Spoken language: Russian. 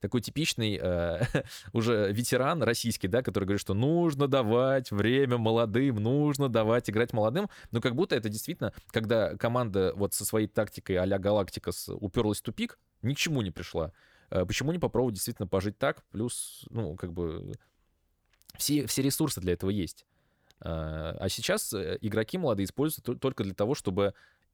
такой типичный э, уже ветеран российский, да, который говорит, что нужно давать время молодым, нужно давать, играть молодым. Но как будто это действительно, когда команда вот со своей тактикой а-ля Галактикас уперлась в тупик. Ни к чему не пришла Почему не попробовать действительно пожить так Плюс, ну, как бы все, все ресурсы для этого есть А сейчас игроки молодые Используются только для того, чтобы